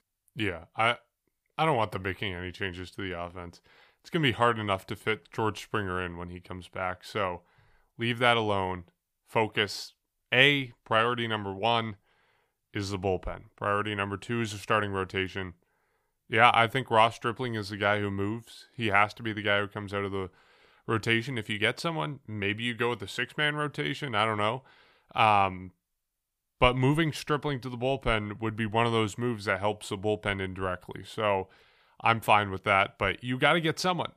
yeah i i don't want them making any changes to the offense it's gonna be hard enough to fit george springer in when he comes back so Leave that alone. Focus. A priority number one is the bullpen. Priority number two is the starting rotation. Yeah, I think Ross Stripling is the guy who moves. He has to be the guy who comes out of the rotation. If you get someone, maybe you go with the six man rotation. I don't know. Um, but moving Stripling to the bullpen would be one of those moves that helps the bullpen indirectly. So I'm fine with that. But you got to get someone.